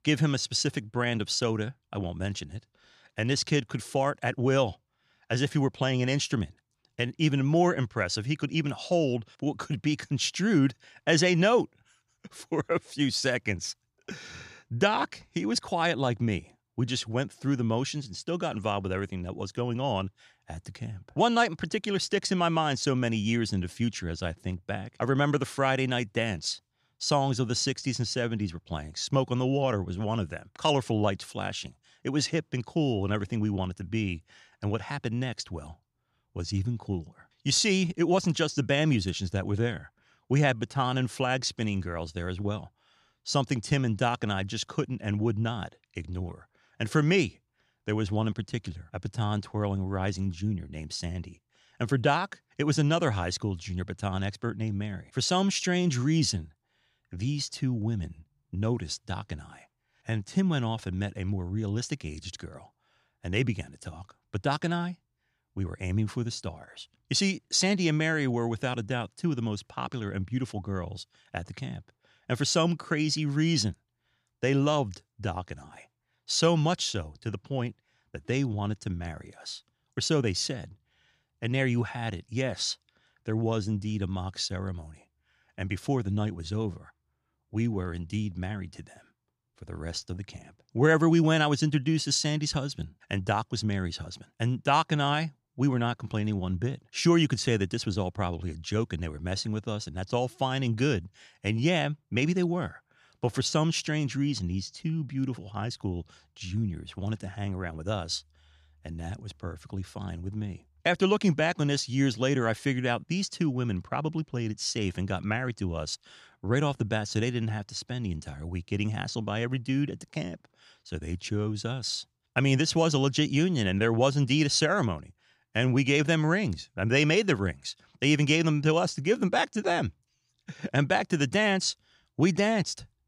Give him a specific brand of soda, I won't mention it. And this kid could fart at will, as if he were playing an instrument. And even more impressive, he could even hold what could be construed as a note for a few seconds. Doc, he was quiet like me we just went through the motions and still got involved with everything that was going on at the camp. one night in particular sticks in my mind so many years into the future as i think back. i remember the friday night dance. songs of the 60s and 70s were playing. "smoke on the water" was one of them. colorful lights flashing. it was hip and cool and everything we wanted to be. and what happened next, well, was even cooler. you see, it wasn't just the band musicians that were there. we had baton and flag spinning girls there as well. something tim and doc and i just couldn't and would not ignore. And for me, there was one in particular, a baton twirling, rising junior named Sandy. And for Doc, it was another high school junior baton expert named Mary. For some strange reason, these two women noticed Doc and I. And Tim went off and met a more realistic aged girl, and they began to talk. But Doc and I, we were aiming for the stars. You see, Sandy and Mary were without a doubt two of the most popular and beautiful girls at the camp. And for some crazy reason, they loved Doc and I. So much so to the point that they wanted to marry us, or so they said. And there you had it. Yes, there was indeed a mock ceremony. And before the night was over, we were indeed married to them for the rest of the camp. Wherever we went, I was introduced as Sandy's husband, and Doc was Mary's husband. And Doc and I, we were not complaining one bit. Sure, you could say that this was all probably a joke and they were messing with us, and that's all fine and good. And yeah, maybe they were. But for some strange reason, these two beautiful high school juniors wanted to hang around with us, and that was perfectly fine with me. After looking back on this years later, I figured out these two women probably played it safe and got married to us right off the bat so they didn't have to spend the entire week getting hassled by every dude at the camp. So they chose us. I mean, this was a legit union, and there was indeed a ceremony. And we gave them rings, and they made the rings. They even gave them to us to give them back to them. And back to the dance, we danced.